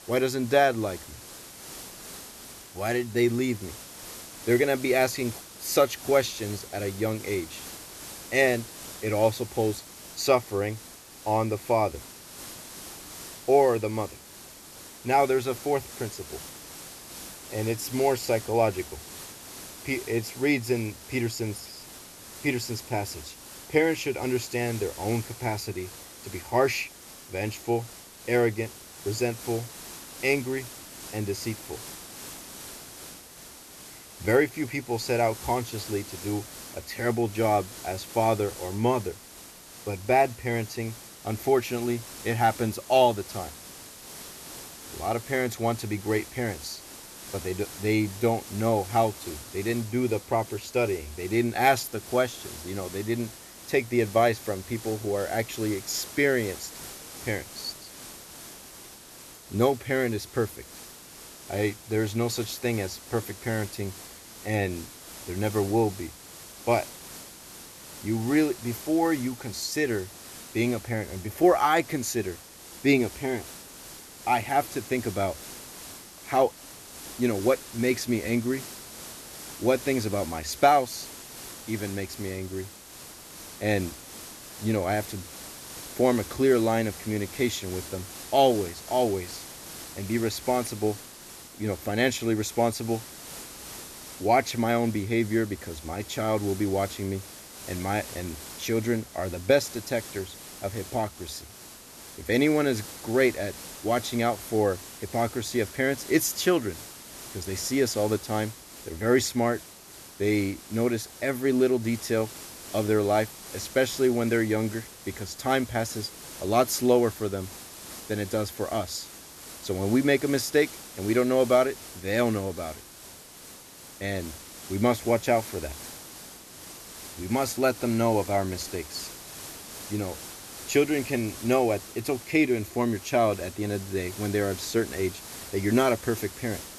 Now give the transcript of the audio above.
Why doesn't dad like me? Why did they leave me? They're going to be asking such questions at a young age. And it also pulls suffering on the father or the mother. Now, there's a fourth principle, and it's more psychological. It reads in Peterson's Peterson's passage: Parents should understand their own capacity to be harsh, vengeful, arrogant, resentful, angry, and deceitful. Very few people set out consciously to do a terrible job as father or mother, but bad parenting, unfortunately, it happens all the time. A lot of parents want to be great parents but they do, they don't know how to. They didn't do the proper studying. They didn't ask the questions. You know, they didn't take the advice from people who are actually experienced parents. No parent is perfect. I there's no such thing as perfect parenting and there never will be. But you really before you consider being a parent, and before I consider being a parent, I have to think about how you know what makes me angry what things about my spouse even makes me angry and you know i have to form a clear line of communication with them always always and be responsible you know financially responsible watch my own behavior because my child will be watching me and my and children are the best detectors of hypocrisy if anyone is great at watching out for hypocrisy of parents it's children because they see us all the time they're very smart they notice every little detail of their life especially when they're younger because time passes a lot slower for them than it does for us so when we make a mistake and we don't know about it they'll know about it and we must watch out for that we must let them know of our mistakes you know children can know that it's okay to inform your child at the end of the day when they're at a certain age that you're not a perfect parent